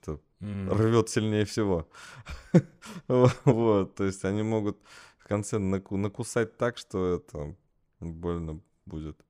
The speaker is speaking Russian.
mm-hmm. рвет сильнее всего. Вот, то есть они могут в конце накусать так, что это больно будет.